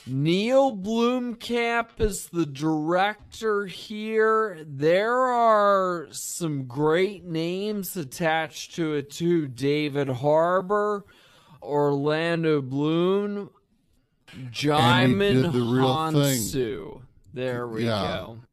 Neil Bloomkamp is the director here. There are some great names attached to it, too David Harbour, Orlando Bloom. Jaimin Hansu. The there we yeah. go.